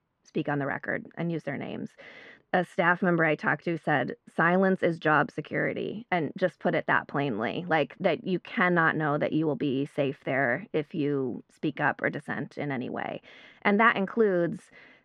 Speak on the record and use their names. A staff member I talked to said, silence is job security. And just put it that plainly, like that you cannot know that you will be safe there if you speak up or dissent in any way. And that includes,